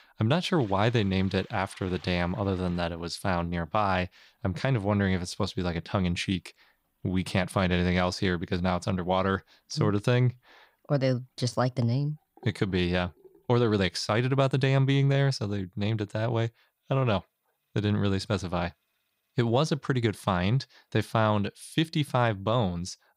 I'm not sure why they named it after the dam, other than that it was found nearby. I'm kind of wondering if it's supposed to be like a tongue-in-cheek. We can't find anything else here because now it's underwater, sort of thing. Or they just like the name. It could be, yeah. Or they're really excited about the dam being there, so they named it that way. I don't know. They didn't really specify. It was a pretty good find. They found 55 bones